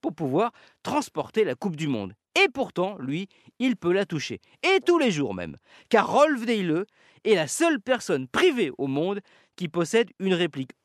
pour pouvoir transporter la Coupe du Monde. Et pourtant, lui, il peut la toucher. Et tous les jours même. Car Rolf Deilleux est la seule personne privée au monde qui possède une réplique